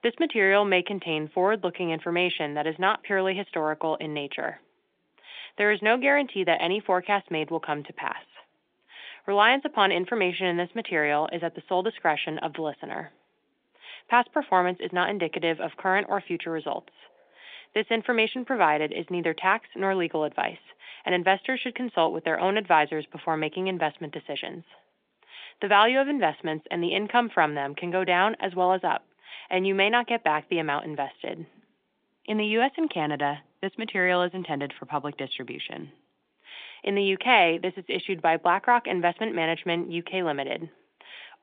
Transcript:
This material may contain forward looking information that is not purely historical in nature. There is no guarantee that any forecast made will come to pass. Reliance upon information in this material is at the sole discretion of the listener. Past performance is not indicative of current or future results. This information provided is neither tax nor legal advice, and investors should consult with their own advisors before making investment decisions. The value of investments and the income from them can go down as well as up, and you may not get back the amount invested. In the US and Canada, this material is intended for public distribution. In the UK, this is issued by BlackRock Investment Management UK Limited.